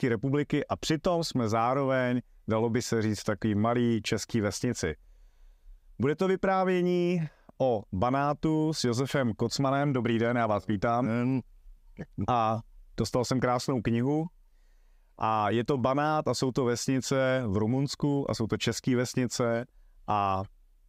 republiky a přitom jsme zároveň, dalo by se říct, takový malý český vesnici. Bude to vyprávění o Banátu s Josefem Kocmanem. Dobrý den, já vás vítám. A dostal jsem krásnou knihu, a je to banát a jsou to vesnice v Rumunsku a jsou to české vesnice. A